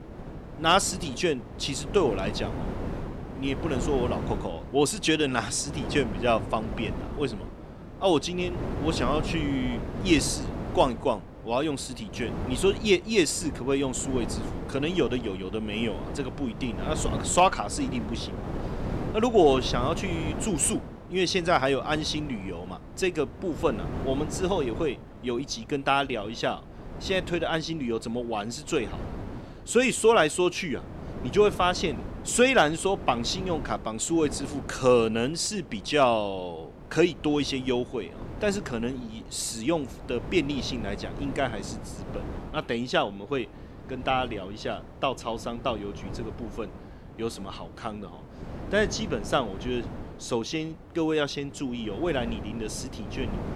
拿实体券，其实对我来讲哦。你也不能说我老扣扣，我是觉得拿实体券比较方便啊。为什么？啊，我今天我想要去夜市逛一逛，我要用实体券。你说夜夜市可不可以用数位支付？可能有的有，有的没有啊，这个不一定啊。那刷刷卡是一定不行嘛？那如果我想要去住宿，因为现在还有安心旅游嘛，这个部分呢、啊，我们之后也会有一集跟大家聊一下、喔，现在推的安心旅游怎么玩是最好的、喔。所以说来说去啊，你就会发现。虽然说绑信用卡、绑数位支付可能是比较可以多一些优惠哦、喔，但是可能以使用的便利性来讲，应该还是纸本哦、喔。那等一下我们会跟大家聊一下，到超商、到邮局这个部分有什么好康的哈、喔。但是基本上，我觉得首先各位要先注意哦、喔，未来你领的实体券，你